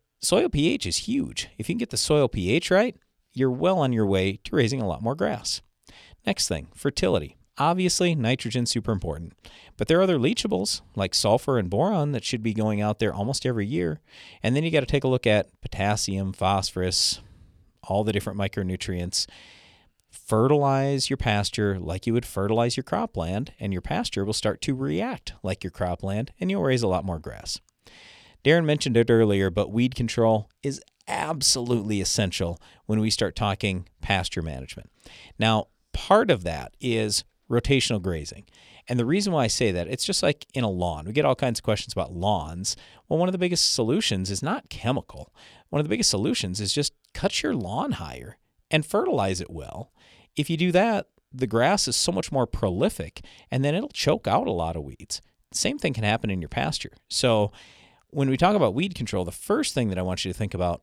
soil ph is huge. if you can get the soil ph right, you're well on your way to raising a lot more grass. Next thing, fertility. Obviously, nitrogen super important, but there are other leachables like sulfur and boron that should be going out there almost every year. And then you got to take a look at potassium, phosphorus, all the different micronutrients. Fertilize your pasture like you would fertilize your cropland, and your pasture will start to react like your cropland, and you'll raise a lot more grass. Darren mentioned it earlier, but weed control is. Absolutely essential when we start talking pasture management. Now, part of that is rotational grazing. And the reason why I say that, it's just like in a lawn. We get all kinds of questions about lawns. Well, one of the biggest solutions is not chemical. One of the biggest solutions is just cut your lawn higher and fertilize it well. If you do that, the grass is so much more prolific and then it'll choke out a lot of weeds. Same thing can happen in your pasture. So when we talk about weed control, the first thing that I want you to think about